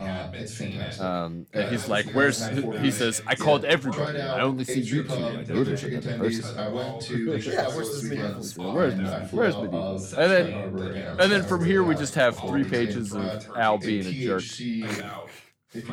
and he's like where's he says I called everybody and I only see you two I know there's another person here yeah where's this medieval Swan? Said, where's Medi- where's medieval and then and then from here we just have three pages of al being a jerk